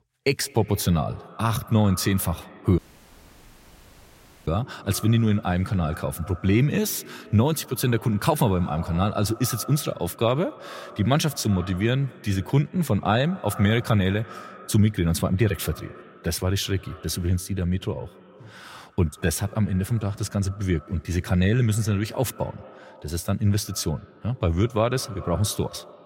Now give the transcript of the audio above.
exproportional. Acht, neun, zehnfach. Höher, als wenn die nur in einem Kanal kaufen. Problem ist, 90 der Kunden kaufen aber in einem Kanal. Also ist jetzt unsere Aufgabe, die Mannschaft zu motivieren, diese Kunden von einem auf mehrere Kanäle zu migrieren. Und zwar im Direktvertrieb. Das war die Schrecki. Das ist übrigens die der Metro auch. Und das hat am Ende vom Tag das Ganze bewirkt. Und diese Kanäle müssen sie natürlich aufbauen. Das ist dann Investition. Ja, bei Wirt war das, wir brauchen Stores.